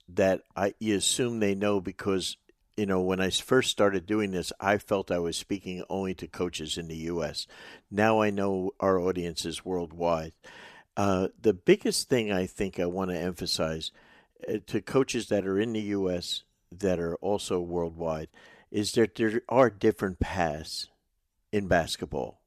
that I, you assume they know because you know when i first started doing this i felt i was speaking only to coaches in the us now i know our audience is worldwide uh, the biggest thing i think i want to emphasize uh, to coaches that are in the us that are also worldwide is that there are different paths in basketball